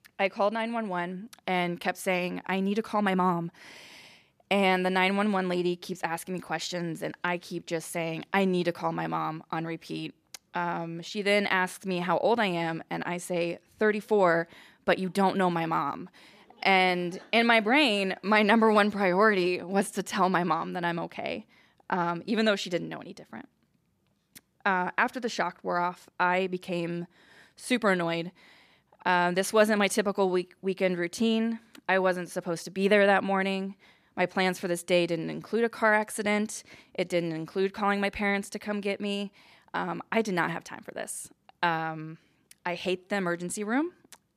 I called 911 and kept saying, I need to call my mom. And the 911 lady keeps asking me questions, and I keep just saying, I need to call my mom on repeat. Um, she then asks me how old I am, and I say, 34, but you don't know my mom. And in my brain, my number one priority was to tell my mom that I'm okay, um, even though she didn't know any different. Uh, after the shock wore off, I became super annoyed. Uh, this wasn't my typical week- weekend routine. I wasn't supposed to be there that morning. My plans for this day didn't include a car accident, it didn't include calling my parents to come get me. Um, I did not have time for this. Um, I hate the emergency room.